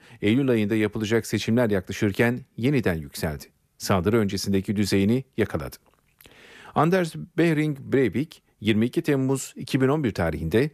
Eylül ayında yapılacak seçimler yaklaşırken yeniden yükseldi. Saldırı öncesindeki düzeyini yakaladı. Anders Behring Breivik, 22 Temmuz 2011 tarihinde